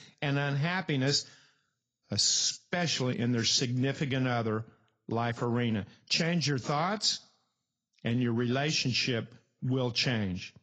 and unhappiness, especially in their significant other life arena. Change your thoughts and your relationship will change.